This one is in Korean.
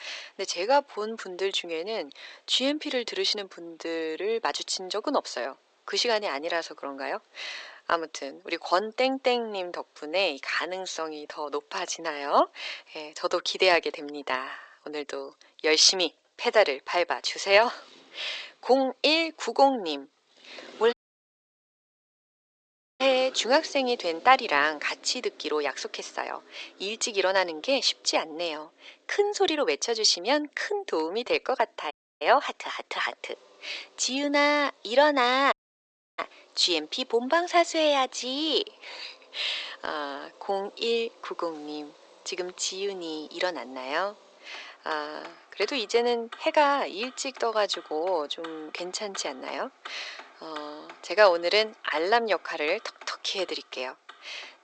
근데 제가 본 분들 중에는 GMP를 들으시는 분들을 마주친 적은 없어요. 그 시간이 아니라서 그런가요? 아무튼, 우리 권땡땡님 덕분에 가능성이 더 높아지나요? 예, 저도 기대하게 됩니다. 오늘도 열심히. 페달을 밟아주세요. 0190님, 올해 중학생이 된 딸이랑 같이 듣기로 약속했어요. 일찍 일어나는 게 쉽지 않네요. 큰 소리로 외쳐주시면 큰 도움이 될것 같아요. 하트, 하트, 하트. 지윤아, 일어나. GMP 본방사수 해야지. 아, 0190님, 지금 지윤이 일어났나요? 아, 그래도 이제는 해가 일찍 떠가지고 좀 괜찮지 않나요? 어, 제가 오늘은 알람 역할을 턱턱히 해드릴게요.